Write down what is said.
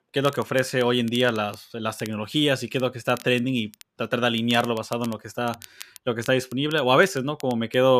qué es lo que ofrece hoy en día las, las tecnologías y qué es lo que está trending y tratar de alinearlo basado en lo que está, lo que está disponible. O a veces, ¿no? Como me quedo,